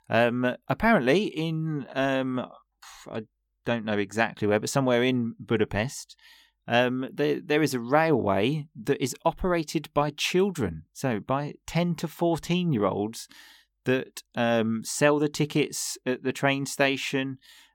Apparently, in um. I, don't know exactly where, but somewhere in Budapest, um, there, there is a railway that is operated by children. So, by ten to fourteen-year-olds that um, sell the tickets at the train station,